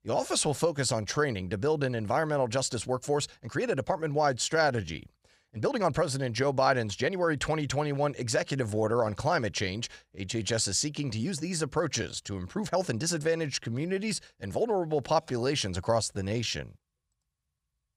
The office will focus on training to build an environmental justice workforce and create a department-wide strategy. And building on President Joe Biden's January 2021 executive order on climate change, HHS is seeking to use these approaches to improve health in disadvantaged communities and vulnerable populations across the nation.